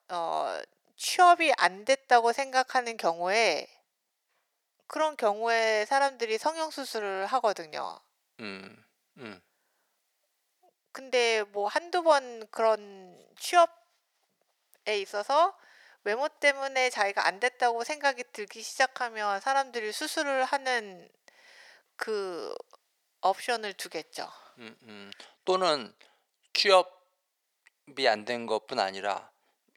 어. 취업이 안 됐다고 생각하는 경우에 그런 경우에 사람들이 성형 수술을 하거든요. 음, 음. 근데 뭐 한두 번 그런 취업에 있어서 외모 때문에 자기가 안 됐다고 생각이 들기 시작하면 사람들이 수술을 하는 그 옵션을 두겠죠. 음. 음. 또는 취업이 안된 것뿐 아니라